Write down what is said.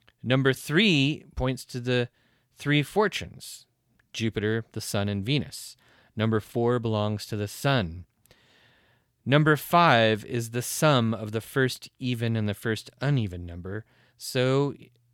Number three points to the three fortunes, Jupiter, the sun, and Venus. Number four belongs to the sun. Number five is the sum of the first even and the first uneven number, so.